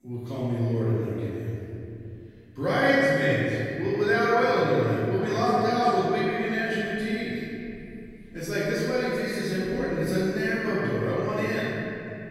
will call me lord and not get in bridesmaids w- without oil in their lamp will be locked out with weeping and gnashing of teeth. it's like this wedding feast is important it's a narrow door i want in